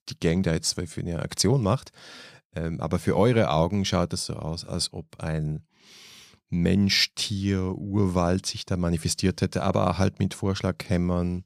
die Gang da jetzt für eine Aktion macht. Aber für eure Augen schaut es so aus, als ob ein Mensch-Tier-Urwald sich da manifestiert hätte. Aber halt mit Vorschlag-Hämmern,